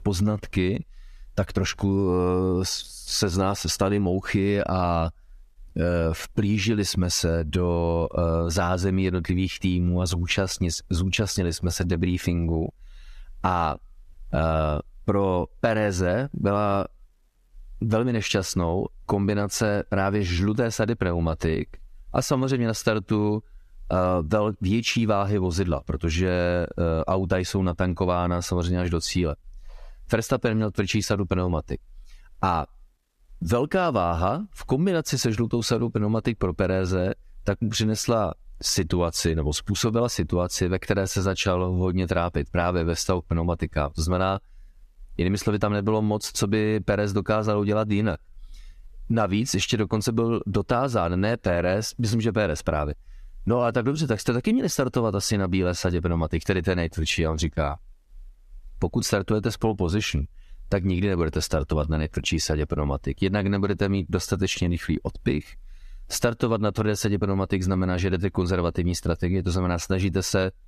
poznatky. Tak trošku se z nás staly mouchy a vplížili jsme se do zázemí jednotlivých týmů a zúčastnili, zúčastnili jsme se debriefingu a pro Pereze byla velmi nešťastnou kombinace právě žluté sady pneumatik a samozřejmě na startu vel větší váhy vozidla, protože auta jsou natankována samozřejmě až do cíle. Verstappen měl tvrdší sadu pneumatik a velká váha v kombinaci se žlutou sadou pneumatik pro Pereze tak mu přinesla situaci nebo způsobila situaci, ve které se začal hodně trápit právě ve stavu pneumatika. To znamená Jinými slovy, tam nebylo moc, co by Pérez dokázal udělat jinak. Navíc ještě dokonce byl dotázán, ne Pérez, myslím, že Pérez právě. No a tak dobře, tak jste taky měli startovat asi na bílé sadě pneumatik, který ten nejtvrdší. A on říká, pokud startujete s pole position, tak nikdy nebudete startovat na nejtvrdší sadě pneumatik. Jednak nebudete mít dostatečně rychlý odpych. Startovat na tvrdé sadě pneumatik znamená, že jdete konzervativní strategie, to znamená, snažíte se